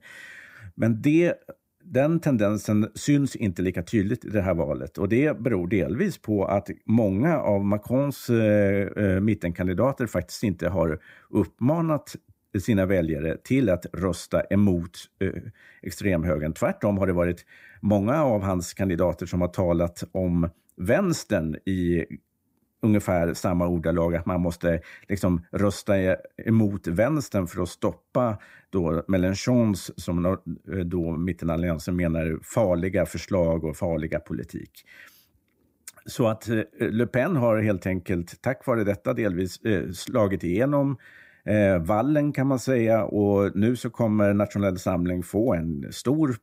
Men det, den tendensen syns inte lika tydligt i det här valet. Och Det beror delvis på att många av Macrons äh, äh, mittenkandidater faktiskt inte har uppmanat sina väljare till att rösta emot äh, extremhögen. Tvärtom har det varit många av hans kandidater som har talat om vänstern i, ungefär samma ordalag att man måste liksom rösta emot vänstern för att stoppa då Mélenchons som då, då mittenalliansen menar farliga förslag och farliga politik. Så att eh, Le Pen har helt enkelt tack vare detta delvis eh, slagit igenom eh, vallen kan man säga och nu så kommer nationella samling få en stor